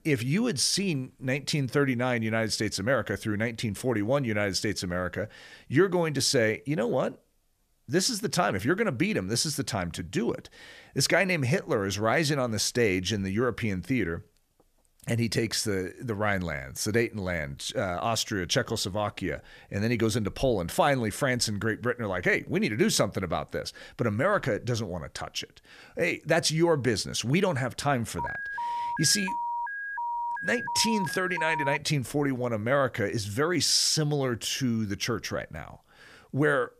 if you had seen 1939 United States of America through 1941 United States of America, you're going to say, you know what? This is the time. If you're going to beat them, this is the time to do it. This guy named Hitler is rising on the stage in the European theater. And he takes the, the Rhineland, Sudetenland, the uh, Austria, Czechoslovakia, and then he goes into Poland. Finally, France and Great Britain are like, hey, we need to do something about this. But America doesn't want to touch it. Hey, that's your business. We don't have time for that. You see, 1939 to 1941, America is very similar to the church right now. Where